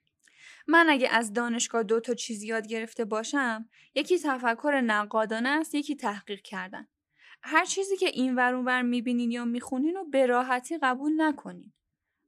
من اگه از دانشگاه دو تا چیز یاد گرفته باشم، یکی تفکر نقادانه است، یکی تحقیق کردن. هر چیزی که این ورونور میبینین یا میخونین رو به راحتی قبول نکنین.